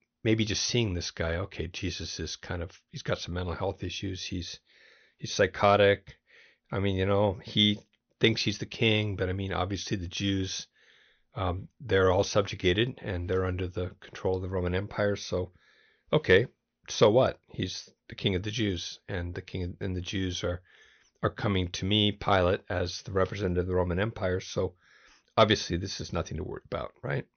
maybe just seeing this guy. Okay, Jesus is kind of—he's got some mental health issues. He's, he's psychotic. I mean, you know, he thinks he's the king. But I mean, obviously, the Jews—they're um, all subjugated and they're under the control of the Roman Empire. So, okay. So what? He's the king of the Jews, and the king of, and the Jews are, are coming to me, Pilate, as the representative of the Roman Empire. So obviously, this is nothing to worry about, right?